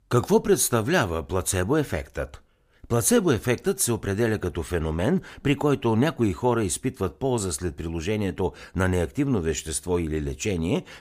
Какво представлява плацебо ефектът? Плацебо ефектът се определя като феномен, при който някои хора изпитват полза след приложението на неактивно вещество или лечение,